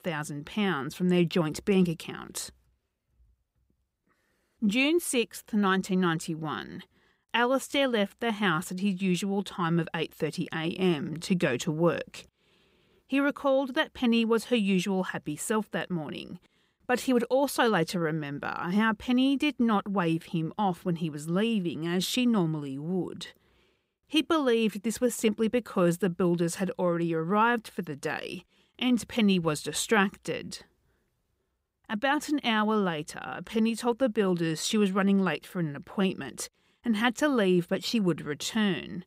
£8,500 from their joint bank account. June 6, 1991, Alastair left the house at his usual time of 8:30am to go to work. He recalled that Penny was her usual happy self that morning, but he would also later remember how Penny did not wave him off when he was leaving as she normally would. He believed this was simply because the builders had already arrived for the day and Penny was distracted. About an hour later, Penny told the builders she was running late for an appointment and had to leave, but she would return.